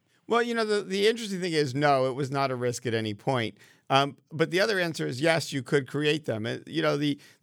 well you know the, the interesting thing is no it was not a risk at any point um, but the other answer is yes you could create them it, you know the,